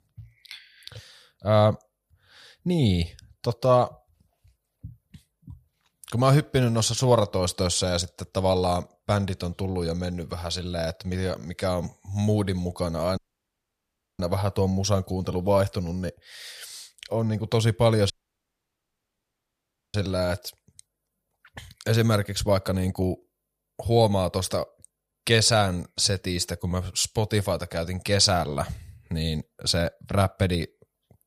niin, tota, kun mä oon hyppinyt noissa suoratoistossa ja sitten tavallaan bändit on tullut ja mennyt vähän silleen, että mikä, on muudin mukana aina vähän tuon musan kuuntelu vaihtunut, niin on niinku tosi paljon sillä, että esimerkiksi vaikka niinku huomaa tuosta kesän setistä, kun mä Spotifyta käytin kesällä, niin se rappedi